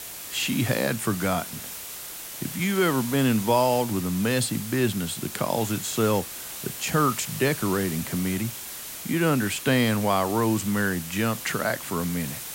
She had forgotten. If you've ever been involved with a messy business that calls itself the Church Decorating Committee, you'd understand why Rosemary jumped track for a minute.